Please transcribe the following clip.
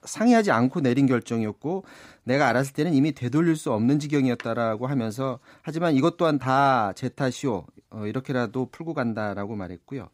상의하지 않고 내린 결정이었고 내가 알았을 때는 이미 되돌릴 수 없는 지경이었다라고 하면서 하지만 이것 또한 다 제타시오. 이렇게라도 풀고 간다라고 말했고요.